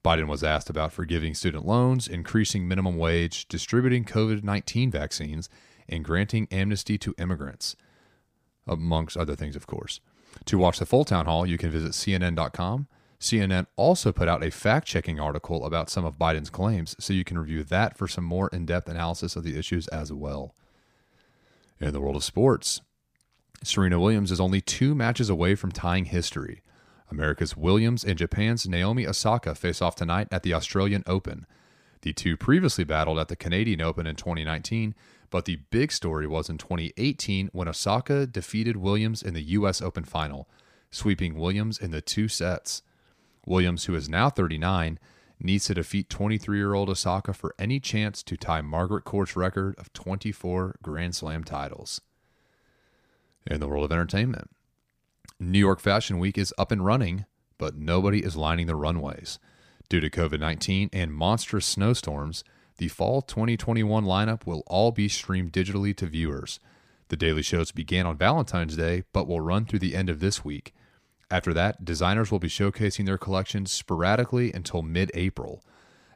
Biden was asked about forgiving student loans, increasing minimum wage, distributing COVID 19 vaccines, and granting amnesty to immigrants, amongst other things, of course. To watch the full town hall, you can visit CNN.com. CNN also put out a fact checking article about some of Biden's claims, so you can review that for some more in depth analysis of the issues as well. In the world of sports, Serena Williams is only two matches away from tying history. America's Williams and Japan's Naomi Osaka face off tonight at the Australian Open. The two previously battled at the Canadian Open in 2019, but the big story was in 2018 when Osaka defeated Williams in the U.S. Open final, sweeping Williams in the two sets. Williams, who is now 39, needs to defeat 23 year old Osaka for any chance to tie Margaret Court's record of 24 Grand Slam titles. In the world of entertainment. New York Fashion Week is up and running, but nobody is lining the runways. Due to COVID 19 and monstrous snowstorms, the fall 2021 lineup will all be streamed digitally to viewers. The daily shows began on Valentine's Day, but will run through the end of this week. After that, designers will be showcasing their collections sporadically until mid April.